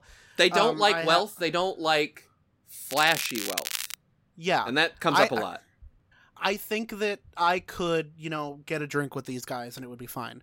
they don't um, like I, wealth they don't like flashy wealth yeah and that comes I, up a I, lot i think that i could you know get a drink with these guys and it would be fine